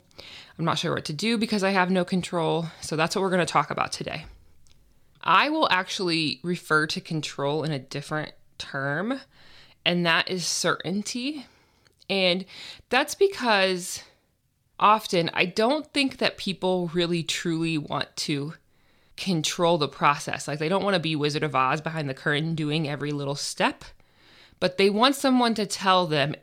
i'm not sure what to do because i have no control so that's what we're going to talk about today i will actually refer to control in a different term and that is certainty and that's because often I don't think that people really truly want to control the process. Like they don't want to be Wizard of Oz behind the curtain doing every little step, but they want someone to tell them